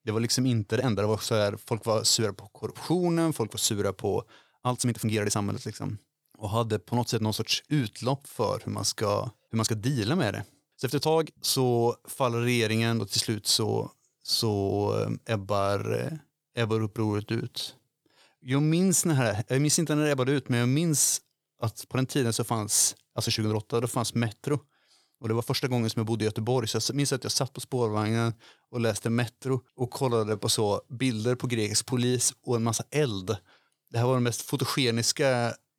Det var liksom inte det enda, det var så här, folk var sura på korruptionen, folk var sura på allt som inte fungerade i samhället liksom. Och hade på något sätt någon sorts utlopp för hur man ska, hur man ska dela med det. Så efter ett tag så faller regeringen och till slut så ebbar så upproret ut. Jag minns, det här, jag minns inte när det ebbade ut, men jag minns att på den tiden så fanns, alltså 2008, då fanns Metro. Och det var första gången som jag bodde i Göteborg, så jag minns att jag satt på spårvagnen och läste Metro och kollade på så bilder på grekisk polis och en massa eld. Det här var de mest fotogeniska